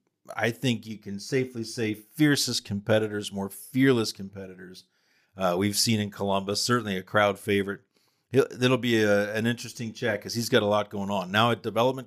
I think you can safely say fiercest competitors, more fearless competitors, uh, we've seen in Columbus. Certainly a crowd favorite. It'll be a, an interesting check because he's got a lot going on now. A